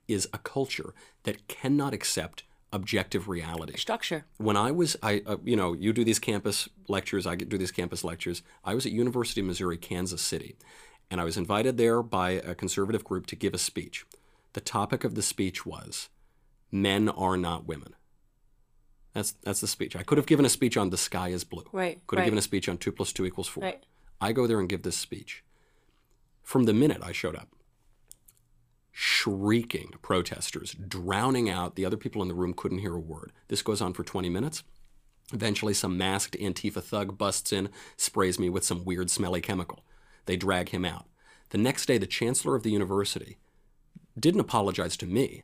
is a culture that cannot accept objective reality. Structure. When I was, I, uh, you know, you do these campus lectures. I do these campus lectures. I was at University of Missouri, Kansas City, and I was invited there by a conservative group to give a speech. The topic of the speech was, "Men are not women." That's that's the speech. I could have given a speech on the sky is blue. Right. Could right. have given a speech on two plus two equals four. Right. I go there and give this speech. From the minute I showed up, shrieking protesters, drowning out. The other people in the room couldn't hear a word. This goes on for 20 minutes. Eventually, some masked Antifa thug busts in, sprays me with some weird, smelly chemical. They drag him out. The next day, the chancellor of the university didn't apologize to me.